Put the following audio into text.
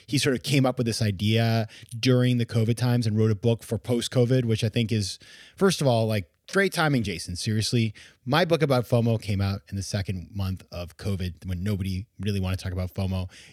he sort of came up with this idea during the COVID times and wrote a book for post COVID, which I think is, first of all, like, Great timing, Jason. Seriously, my book about FOMO came out in the second month of COVID when nobody really wanted to talk about FOMO.